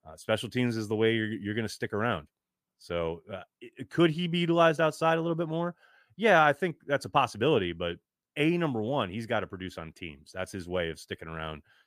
special teams is the way you're, you're going to stick around so uh, could he be utilized outside a little bit more yeah i think that's a possibility but a number one he's got to produce on teams that's his way of sticking around